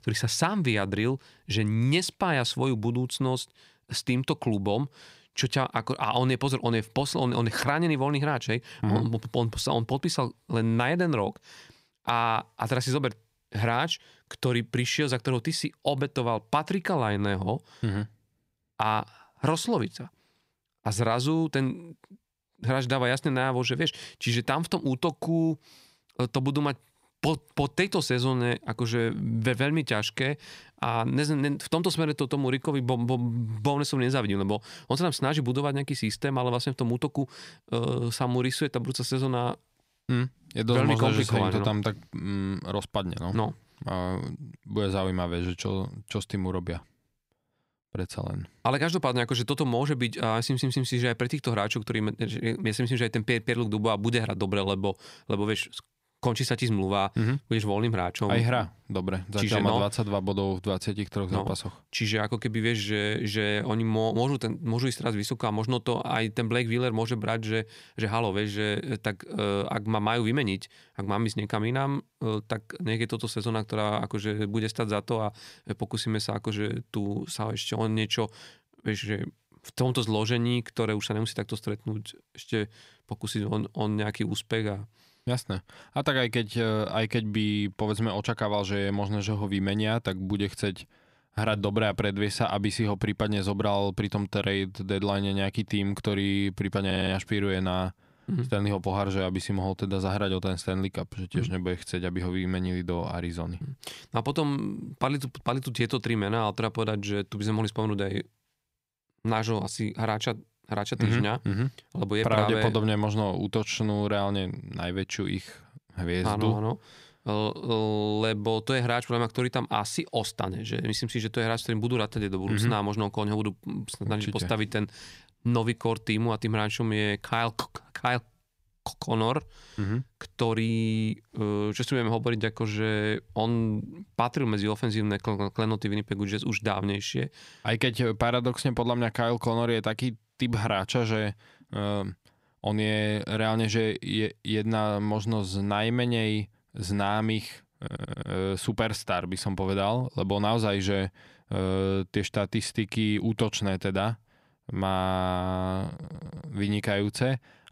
sa sám vyjadril, že nespája svoju budúcnosť s týmto klubom, čo ťa, ako, a on je, pozor, on je, v posle, on, on, je chránený voľný hráč, hej? Mhm. On, on, on, podpísal len na jeden rok, a, a teraz si zober, hráč, ktorý prišiel, za ktorého ty si obetoval Patrika Lajneho uh-huh. a Roslovica. A zrazu ten hráč dáva jasne najavo, že vieš. Čiže tam v tom útoku to budú mať po, po tejto sezóne akože veľmi ťažké. A nezviem, ne, v tomto smere to Tomu Rikovi, bom bo, bo, bo som nezavidil, lebo on sa tam snaží budovať nejaký systém, ale vlastne v tom útoku uh, sa mu rysuje tá budúca sezóna. Hm. Je Je veľmi komplikované to no. tam tak mm, rozpadne, no. No, a bude zaujímavé, že čo čo s tým urobia. Predsa len. Ale každopádne, akože toto môže byť, a ja si myslím si, že aj pre týchto hráčov, ktorí ja myslím si, že aj ten Pierluk a bude hrať dobre, lebo lebo vieš, Končí sa ti zmluva, mm-hmm. budeš voľným hráčom. Aj hra, dobre. Za čiže má no, 22 bodov v 23 no, zápasoch. Čiže ako keby vieš, že, že oni mo, môžu, ten, môžu ísť teraz vysoko a možno to aj ten Blake Wheeler môže brať, že, že halo, vieš, že tak ak ma majú vymeniť, ak mám ísť niekam inám, tak nech je toto sezóna, ktorá akože bude stať za to a pokúsime sa akože tu sa ešte on niečo vieš, že v tomto zložení, ktoré už sa nemusí takto stretnúť, ešte pokúsiť on, on nejaký úspech a Jasné. A tak aj keď, aj keď by povedzme, očakával, že je možné, že ho vymenia, tak bude chcieť hrať dobre a predviesa, aby si ho prípadne zobral pri tom trade deadline nejaký tím, ktorý prípadne ašpiruje na Stanleyho pohár, že aby si mohol teda zahrať o ten Stanley Cup, že tiež mm. nebude chcieť, aby ho vymenili do Arizony. No a potom, padli tu, padli tu tieto tri mená, ale treba povedať, že tu by sme mohli spomenúť aj nášho asi hráča hráča týždňa, mm-hmm. lebo je Pravdepodobne práve... Pravdepodobne možno útočnú, reálne najväčšiu ich hviezdu. Ano, ano. Lebo to je hráč, ktorý tam asi ostane. Že? Myslím si, že to je hráč, ktorým budú rádi do budúcna mm-hmm. a možno okolo neho budú Určite. postaviť ten nový kór týmu a tým hráčom je Kyle, Kyle Connor, mm-hmm. ktorý, čo si ako hovoriť, akože on patril medzi ofenzívne klenoty Vinnie už dávnejšie. Aj keď paradoxne podľa mňa Kyle Connor je taký typ hráča, že uh, on je reálne, že je jedna možno z najmenej známych uh, superstar, by som povedal, lebo naozaj, že uh, tie štatistiky útočné teda má vynikajúce,